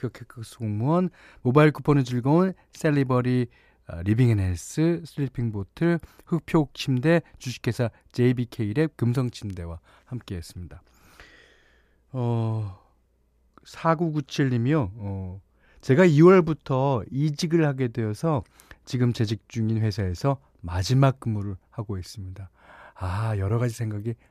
캐크스 공무원 모바일 쿠폰을 즐거운 셀리버리 어, 리빙앤헬스 슬리핑보틀 흑표침대 주식회사 JBK랩 금성침대와 함께했습니다 어~ 사구구칠 님이요 어, 제가 2월부터 이직을 하게 되어서 지금 재직 중인 회사에서 마지막 근무를 하고 있습니다 아~ 여러가지 생각이